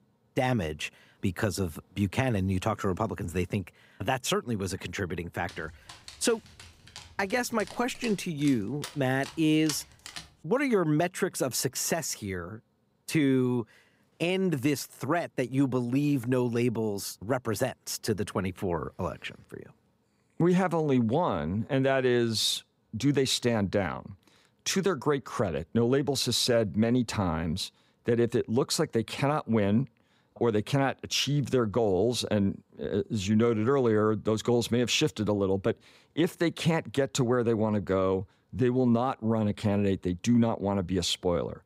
damage because of Buchanan you talk to Republicans they think that certainly was a contributing factor so i guess my question to you Matt is what are your metrics of success here to end this threat that you believe no labels represents to the 24 election for you we have only one, and that is, do they stand down? To their great credit, you No know, Labels has said many times that if it looks like they cannot win or they cannot achieve their goals, and as you noted earlier, those goals may have shifted a little, but if they can't get to where they want to go, they will not run a candidate. They do not want to be a spoiler.